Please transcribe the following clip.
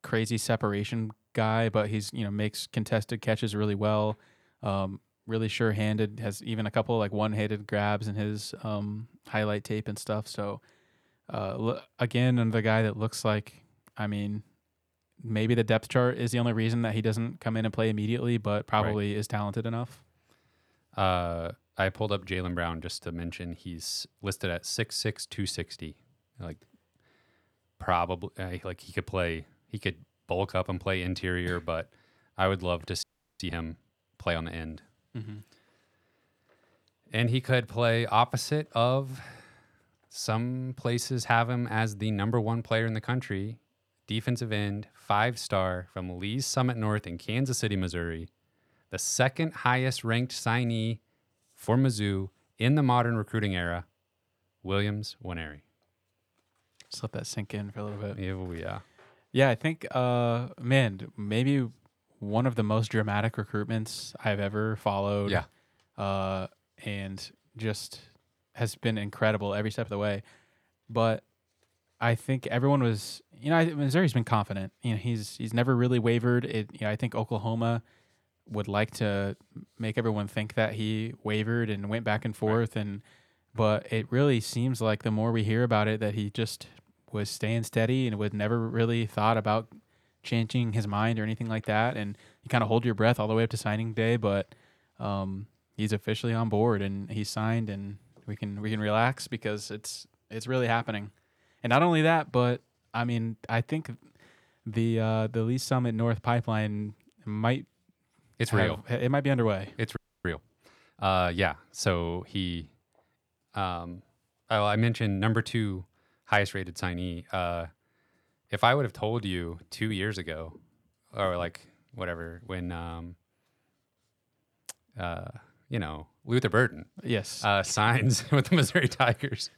crazy separation guy, but he's, you know, makes contested catches really well. Um, really sure handed, has even a couple of, like one handed grabs in his um, highlight tape and stuff. So, uh, lo- again, another guy that looks like, I mean, Maybe the depth chart is the only reason that he doesn't come in and play immediately, but probably right. is talented enough. Uh, I pulled up Jalen Brown just to mention he's listed at six six two sixty. like probably like he could play he could bulk up and play interior, but I would love to see him play on the end mm-hmm. And he could play opposite of some places have him as the number one player in the country. Defensive end five star from Lee's Summit North in Kansas City, Missouri, the second highest ranked signee for Mizzou in the modern recruiting era, Williams Waneri, Let's let that sink in for a little bit. Be, uh, yeah, I think, uh, man, maybe one of the most dramatic recruitments I've ever followed Yeah, uh, and just has been incredible every step of the way. But I think everyone was you know Missouri's been confident. You know he's he's never really wavered. It you know, I think Oklahoma would like to make everyone think that he wavered and went back and forth right. and but it really seems like the more we hear about it that he just was staying steady and would never really thought about changing his mind or anything like that and you kind of hold your breath all the way up to signing day but um, he's officially on board and he signed and we can we can relax because it's it's really happening. And not only that but I mean, I think the, uh, the least summit North pipeline might, it's have, real, it might be underway. It's real. Uh, yeah. So he, um, oh, I mentioned number two, highest rated signee. Uh, if I would have told you two years ago or like whatever, when, um, uh, you know, luther burton yes uh, signs with the missouri tigers